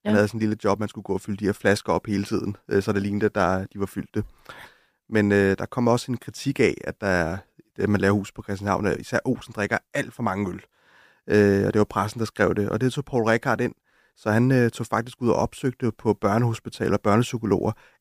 Ja. Han havde sådan en lille job, man skulle gå og fylde de her flasker op hele tiden, øh, så det lignede, at der, de var fyldte. Men øh, der kom også en kritik af, at der er, det, man laver hus på Christianshavn at især Osen drikker alt for mange øl. Øh, og det var pressen, der skrev det, og det tog Paul Rekhardt ind, så han øh, tog faktisk ud og opsøgte på børnehospitaler og børnesykologer,